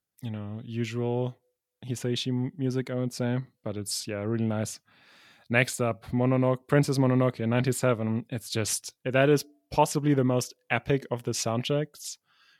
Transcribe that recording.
you know usual Hisaishi music i would say but it's yeah really nice next up mononoke princess mononoke in 97 it's just that is possibly the most epic of the soundtracks